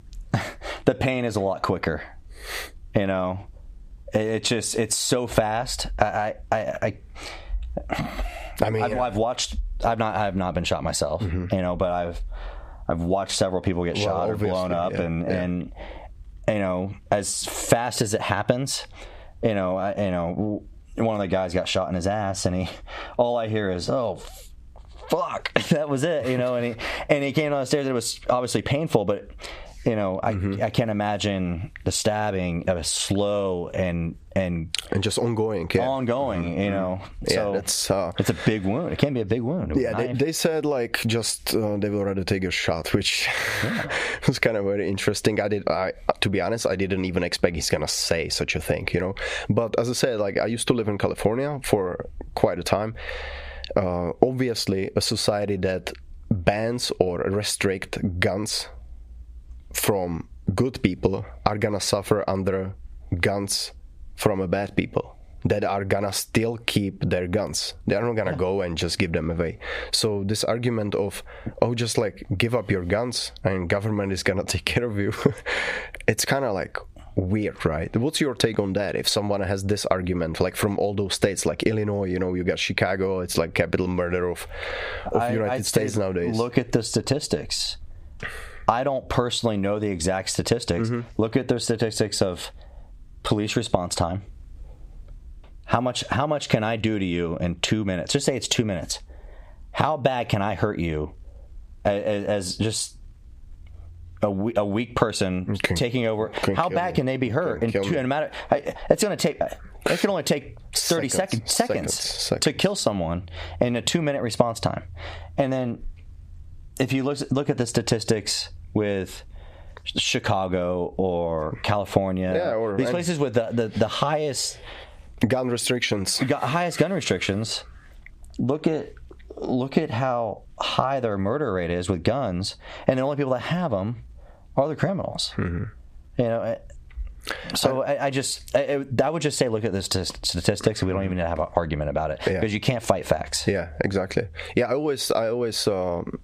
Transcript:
the pain is a lot quicker, you know, it's it just, it's so fast. I, I, I, I... I mean, I've, yeah. I've watched, I've not, I've not been shot myself, mm-hmm. you know, but I've, I've watched several people get shot well, or blown up yeah, and, yeah. and, you know, as fast as it happens, you know, I, you know, one of the guys got shot in his ass and he, all I hear is, oh, fuck, that was it. You know, and he, and he came downstairs, it was obviously painful, but, you know, I, mm-hmm. I can't imagine the stabbing of a slow and, and, and just ongoing, yeah. ongoing, mm-hmm. you know? Mm-hmm. So yeah, that's, uh, it's a big wound. It can't be a big wound. We're yeah, they, they said like just uh, they will rather take a shot, which yeah. was kind of very interesting. I did, I to be honest, I didn't even expect he's gonna say such a thing, you know. But as I said, like I used to live in California for quite a time. Uh, obviously, a society that bans or restrict guns from good people are gonna suffer under guns from a bad people. That are gonna still keep their guns. They are not gonna yeah. go and just give them away. So, this argument of, oh, just like give up your guns and government is gonna take care of you, it's kind of like weird, right? What's your take on that? If someone has this argument, like from all those states, like Illinois, you know, you got Chicago, it's like capital murder of the United States nowadays. Look at the statistics. I don't personally know the exact statistics. Mm-hmm. Look at the statistics of police response time. How much, how much can I do to you in two minutes? Just say it's two minutes. How bad can I hurt you as, as just a, we, a weak person can, taking over? How bad me. can they be hurt can in two minutes? It's going to take, it can only take 30 seconds, seconds, seconds, seconds. seconds to kill someone in a two minute response time. And then if you look, look at the statistics with Chicago or California, yeah, or, these places and, with the, the, the highest gun restrictions you got highest gun restrictions look at look at how high their murder rate is with guns and the only people that have them are the criminals mm-hmm. you know so uh, I, I just I, I would just say look at this t- statistics we don't mm-hmm. even have an argument about it because yeah. you can't fight facts yeah exactly yeah i always i always saw uh